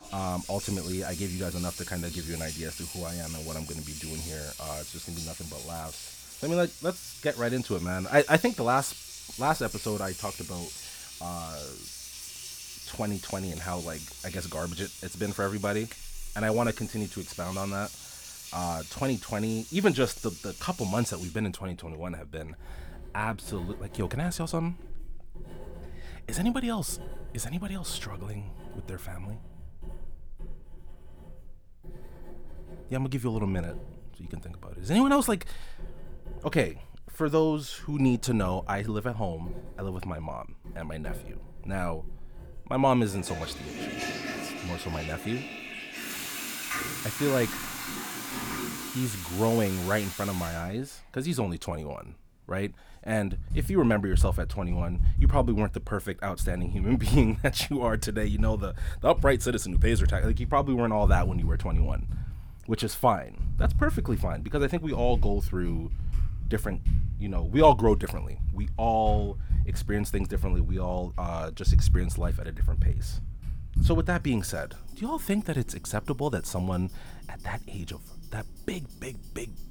um, Ultimately I gave you guys enough to kind of give you an idea as to who I am and what I'm gonna be doing here uh, It's just gonna be nothing but laughs. So I mean like let's get right into it man. I, I think the last last episode I talked about uh 2020 and how like I guess garbage it, it's been for everybody and I want to continue to expound on that. Uh 2020 even just the the couple months that we've been in 2021 have been absolute like yo can I ask y'all something? Is anybody else is anybody else struggling with their family? Yeah, I'm going to give you a little minute so you can think about it. Is anyone else like Okay, for those who need to know, I live at home. I live with my mom and my nephew. Now, my mom isn't so much the issue, it's more so my nephew. I feel like he's growing right in front of my eyes because he's only 21, right? And if you remember yourself at 21, you probably weren't the perfect, outstanding human being that you are today. You know, the, the upright citizen who pays her taxes. Like, you probably weren't all that when you were 21, which is fine. That's perfectly fine because I think we all go through. Different, you know, we all grow differently. We all experience things differently. We all uh, just experience life at a different pace. So, with that being said, do y'all think that it's acceptable that someone at that age of that big, big, big,